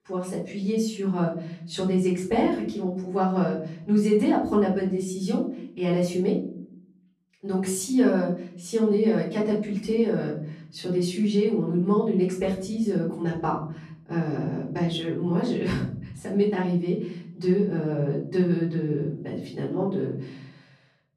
pouvoir s'appuyer sur, euh, sur des experts qui vont pouvoir euh, nous aider à prendre la bonne décision et à l'assumer. Donc si euh, si on est euh, catapulté euh, sur des sujets où on nous demande une expertise euh, qu'on n'a pas, euh, bah, je moi je ça m'est arrivé de euh, de, de bah, finalement de